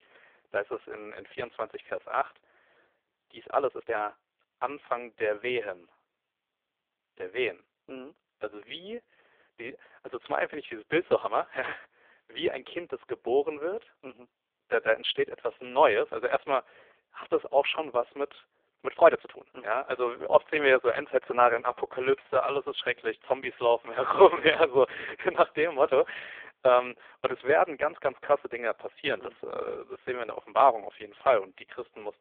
Da ist es in, in 24, Vers 8: Dies alles ist der Anfang der Wehen. Der Wehen. Mhm. Also wie, die, also zum einen finde ich dieses Bild so Hammer, ja. Wie ein Kind, das geboren wird, mhm. da, da entsteht etwas Neues. Also erstmal hat das auch schon was mit, mit Freude zu tun. Mhm. Ja? Also oft sehen wir ja so Endzeit-Szenarien, Apokalypse, alles ist schrecklich, Zombies laufen herum. Also ja, nach dem Motto. Ähm, und es werden ganz, ganz krasse Dinge passieren. Das, mhm. äh, das sehen wir in der Offenbarung auf jeden Fall. Und die Christen